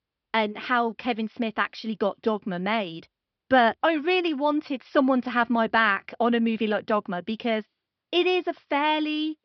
and how Kevin Smith actually got dogma made. But I really wanted someone to have my back on a movie like Dogma because it is a fairly